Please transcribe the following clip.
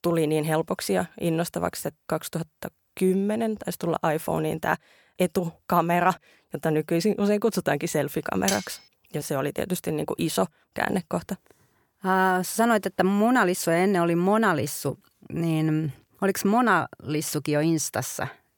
tuli niin helpoksi ja innostavaksi, se 10, taisi tulla iPhoneen tämä etukamera, jota nykyisin usein kutsutaankin selfikameraksi. Ja se oli tietysti niinku iso käännekohta. Äh, sanoit, että Monalissu ennen oli Monalissu, niin oliko Monalissukin jo Instassa